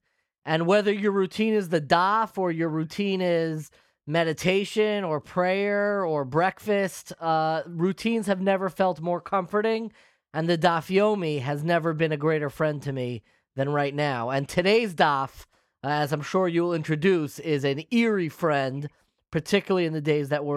And whether your routine is the daf or your routine is meditation or prayer or breakfast, uh, routines have never felt more comforting. And the dafyomi has never been a greater friend to me than right now. And today's daf, as I'm sure you'll introduce, is an eerie friend, particularly in the days that